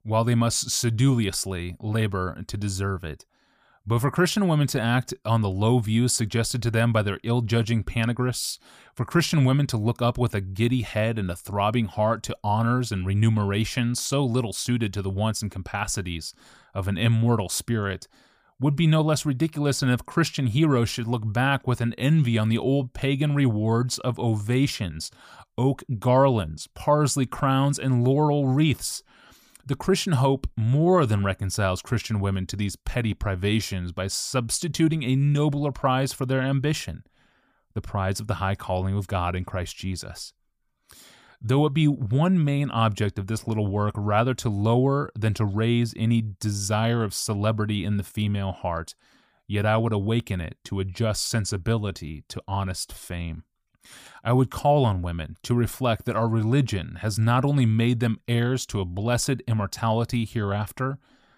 while they must sedulously labor to deserve it. But for Christian women to act on the low views suggested to them by their ill-judging panegyrists, for Christian women to look up with a giddy head and a throbbing heart to honors and remunerations so little suited to the wants and capacities of an immortal spirit, would be no less ridiculous than if Christian heroes should look back with an envy on the old pagan rewards of ovations, oak garlands, parsley crowns and laurel wreaths. The Christian hope more than reconciles Christian women to these petty privations by substituting a nobler prize for their ambition, the prize of the high calling of God in Christ Jesus. Though it be one main object of this little work rather to lower than to raise any desire of celebrity in the female heart, yet I would awaken it to a just sensibility to honest fame. I would call on women to reflect that our religion has not only made them heirs to a blessed immortality hereafter,